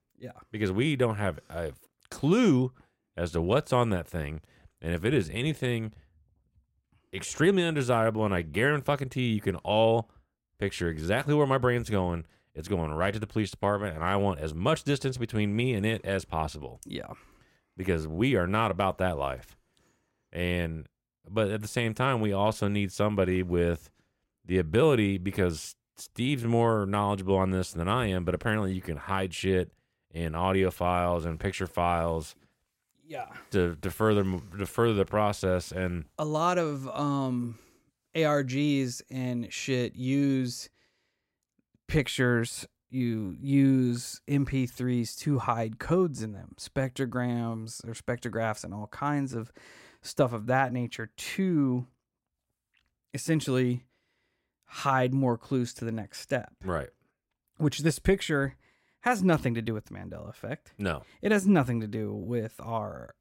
yeah because we don't have a clue as to what's on that thing and if it is anything extremely undesirable and i guarantee you can all picture exactly where my brain's going it's going right to the police department and i want as much distance between me and it as possible yeah because we are not about that life and but at the same time we also need somebody with the ability because Steve's more knowledgeable on this than I am, but apparently you can hide shit in audio files and picture files, yeah, to, to further to further the process. And a lot of um, ARGs and shit use pictures. You use MP3s to hide codes in them, spectrograms or spectrographs, and all kinds of stuff of that nature to essentially. Hide more clues to the next step, right? Which this picture has nothing to do with the Mandela effect. No, it has nothing to do with our